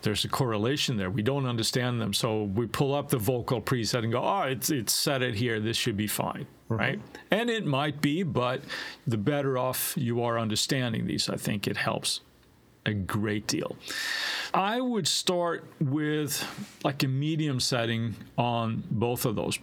there's a correlation there. We don't understand them. So we pull up the vocal preset and go, oh, it's, it's set it here. This should be fine. Mm-hmm. Right. And it might be, but the better off you are understanding these, I think it helps a great deal. I would start with like a medium setting on both of those,